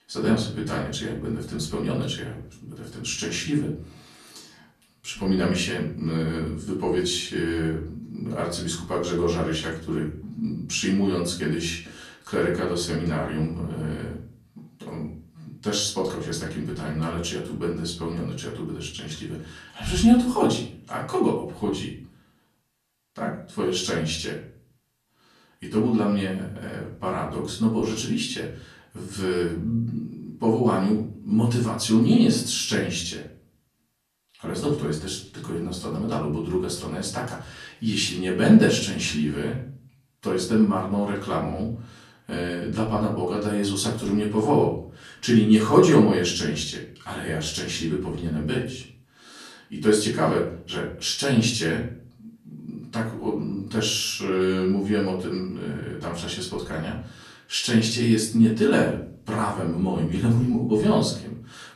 zadają sobie pytanie, czy ja będę w tym spełniony, czy ja będę w tym szczęśliwy. Przypomina mi się wypowiedź arcybiskupa Grzegorza Rysia, który przyjmując kiedyś kleryka do seminarium, to, też spotkał się z takim pytaniem, no ale czy ja tu będę spełniony, czy ja tu będę szczęśliwy? Ale przecież nie o to chodzi. A kogo obchodzi? Tak? Twoje szczęście. I to był dla mnie paradoks, no bo rzeczywiście w powołaniu motywacją nie jest szczęście. Ale znów to jest też tylko jedna strona medalu, bo druga strona jest taka: jeśli nie będę szczęśliwy, to jestem marną reklamą. Dla Pana Boga, dla Jezusa, który mnie powołał. Czyli nie chodzi o moje szczęście, ale ja szczęśliwy powinienem być. I to jest ciekawe, że szczęście tak też mówiłem o tym tam w czasie spotkania szczęście jest nie tyle prawem moim, ile moim obowiązkiem.